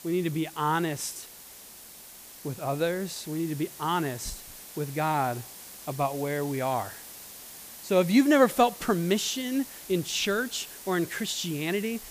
We need to be honest with others. We need to be honest with God about where we are. So, if you've never felt permission in church or in Christianity